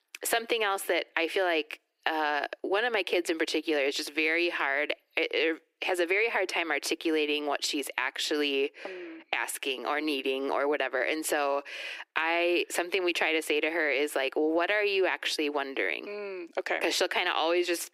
something else that i feel like uh one of my kids in particular is just very hard it, it, has a very hard time articulating what she's actually mm. asking or needing or whatever and so i something we try to say to her is like well, what are you actually wondering mm, okay because she'll kind of always just